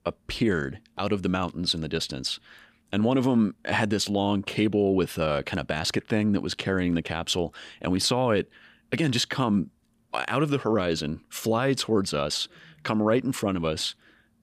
appeared out of the mountains in the distance and one of them had this long cable with a kind of basket thing that was carrying the capsule and we saw it again just come out of the horizon fly towards us come right in front of us